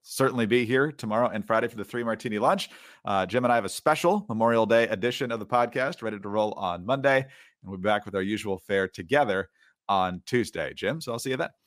certainly be here tomorrow and Friday for the three martini lunch. Uh, Jim and I have a special Memorial Day edition of the podcast ready to roll on Monday, and we'll be back with our usual fare together on Tuesday. Jim, so I'll see you then.